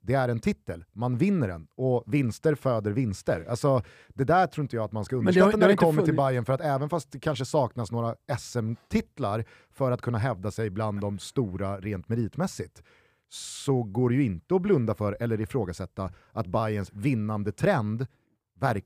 det är en titel, man vinner den. Och vinster föder vinster. Alltså, det där tror inte jag att man ska underskatta Men det har, när jag det kommer funnits. till Bayern för att även fast det kanske saknas några SM-titlar för att kunna hävda sig bland de stora rent meritmässigt, så går det ju inte att blunda för eller ifrågasätta att Bayerns vinnande trend